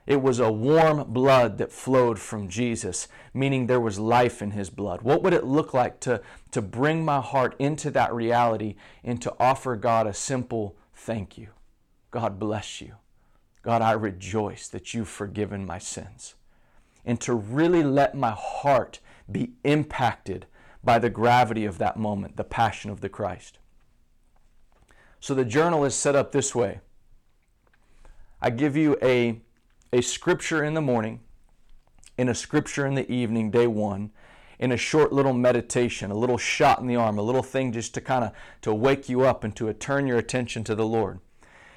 It was a warm blood that flowed from Jesus, meaning there was life in his blood. What would it look like to, to bring my heart into that reality and to offer God a simple thank you? God bless you. God, I rejoice that you've forgiven my sins. And to really let my heart be impacted by the gravity of that moment, the passion of the Christ. So the journal is set up this way. I give you a a scripture in the morning, in a scripture in the evening, day one, in a short little meditation, a little shot in the arm, a little thing just to kind of to wake you up and to turn your attention to the Lord.